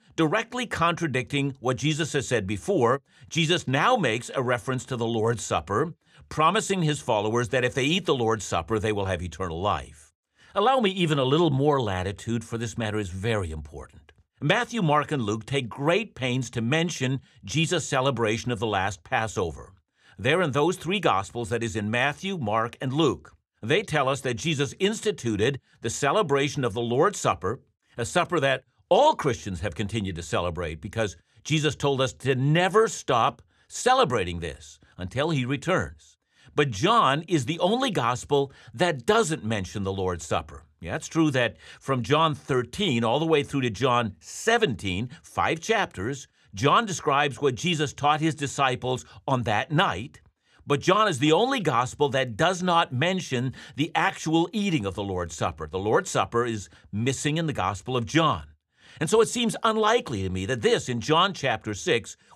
directly contradicting what Jesus has said before, Jesus now makes a reference to the Lord's Supper, promising his followers that if they eat the Lord's Supper, they will have eternal life. Allow me even a little more latitude, for this matter is very important. Matthew, Mark, and Luke take great pains to mention Jesus' celebration of the Last Passover. There in those three Gospels, that is in Matthew, Mark, and Luke. They tell us that Jesus instituted the celebration of the Lord's Supper, a supper that all Christians have continued to celebrate because Jesus told us to never stop celebrating this until He returns. But John is the only gospel that doesn't mention the Lord's Supper. Yeah, it's true that from John 13 all the way through to John 17, five chapters, John describes what Jesus taught His disciples on that night. But John is the only gospel that does not mention the actual eating of the Lord's Supper. The Lord's Supper is missing in the gospel of John. And so it seems unlikely to me that this in John chapter 6